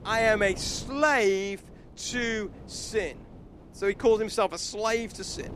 I am a slave to sin. So he calls himself a slave to sin.